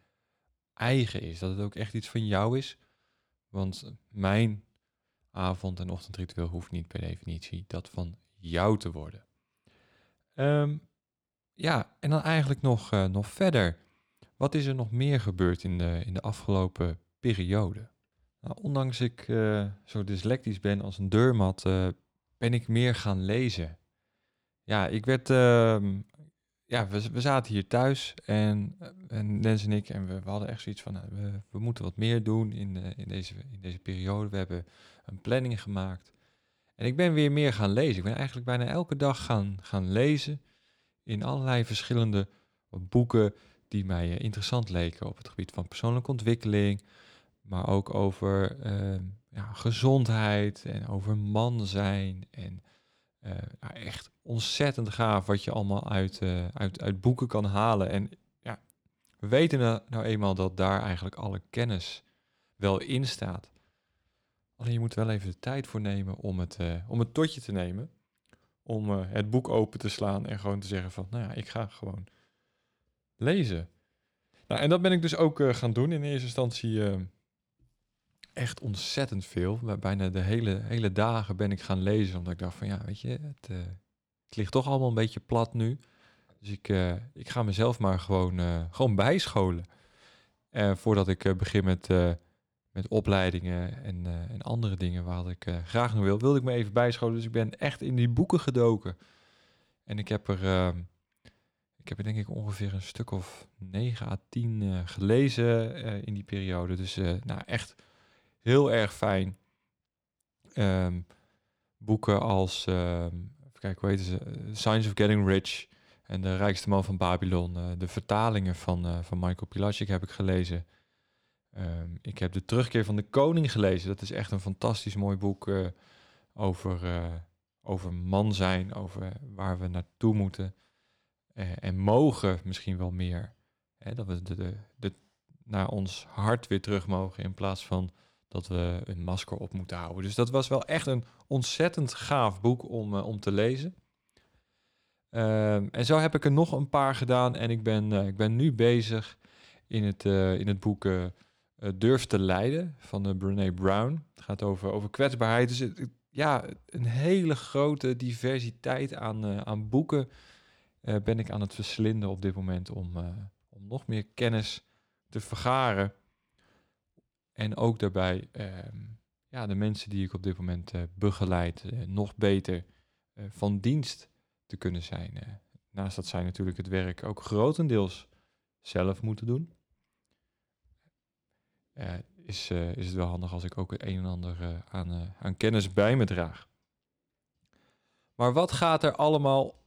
eigen is. Dat het ook echt iets van jou is. Want mijn avond- en ochtendritueel hoeft niet per definitie dat van jou te worden. Um, ja, en dan eigenlijk nog, uh, nog verder. Wat is er nog meer gebeurd in de, in de afgelopen periode? Nou, ondanks ik uh, zo dyslectisch ben als een deurmat, uh, ben ik meer gaan lezen. Ja, ik werd. Uh, ja, we, we zaten hier thuis en, uh, en Dennis en ik. En we, we hadden echt zoiets van. Uh, we, we moeten wat meer doen in, de, in, deze, in deze periode. We hebben een planning gemaakt. En ik ben weer meer gaan lezen. Ik ben eigenlijk bijna elke dag gaan, gaan lezen in allerlei verschillende boeken. Die mij interessant leken op het gebied van persoonlijke ontwikkeling. Maar ook over uh, ja, gezondheid en over man zijn. En uh, ja, echt ontzettend gaaf wat je allemaal uit, uh, uit, uit boeken kan halen. En ja, we weten nou eenmaal dat daar eigenlijk alle kennis wel in staat. Alleen, je moet wel even de tijd voor nemen om het, uh, om het totje te nemen, om uh, het boek open te slaan. En gewoon te zeggen van nou ja, ik ga gewoon. Lezen. Nou, en dat ben ik dus ook uh, gaan doen. In eerste instantie uh... echt ontzettend veel. Bijna de hele, hele dagen ben ik gaan lezen, omdat ik dacht van ja, weet je, het, uh, het ligt toch allemaal een beetje plat nu. Dus ik, uh, ik ga mezelf maar gewoon, uh, gewoon bijscholen. Uh, voordat ik uh, begin met, uh, met opleidingen en, uh, en andere dingen waar ik uh, graag nog wil, wilde ik me even bijscholen. Dus ik ben echt in die boeken gedoken. En ik heb er. Uh, ik heb er, denk ik, ongeveer een stuk of negen à tien uh, gelezen uh, in die periode. Dus uh, nou echt heel erg fijn. Um, boeken als: Kijk, ze, Signs of Getting Rich en de Rijkste Man van Babylon. Uh, de vertalingen van, uh, van Michael Pilatschik heb ik gelezen. Um, ik heb De Terugkeer van de Koning gelezen. Dat is echt een fantastisch mooi boek uh, over, uh, over man zijn, over waar we naartoe moeten. En mogen misschien wel meer. Hè, dat we de, de, de, naar ons hart weer terug mogen. In plaats van dat we een masker op moeten houden. Dus dat was wel echt een ontzettend gaaf boek om, uh, om te lezen. Um, en zo heb ik er nog een paar gedaan. En ik ben, uh, ik ben nu bezig in het, uh, in het boek uh, Durf te Leiden van uh, Brené Brown. Het gaat over, over kwetsbaarheid. Dus Ja, een hele grote diversiteit aan, uh, aan boeken. Uh, ben ik aan het verslinden op dit moment om, uh, om nog meer kennis te vergaren. En ook daarbij uh, ja, de mensen die ik op dit moment uh, begeleid uh, nog beter uh, van dienst te kunnen zijn. Uh, naast dat zij natuurlijk het werk ook grotendeels zelf moeten doen. Uh, is, uh, is het wel handig als ik ook het een en ander uh, aan, uh, aan kennis bij me draag. Maar wat gaat er allemaal?